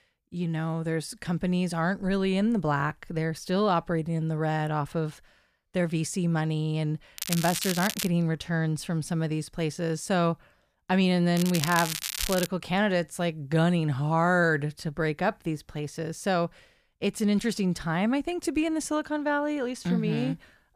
you know, there's companies aren't really in the black. They're still operating in the red off of their VC money, and investors aren't getting returns from some of these places. So, I mean, and then we have political candidates like gunning hard to break up these places. So, it's an interesting time, I think, to be in the Silicon Valley, at least for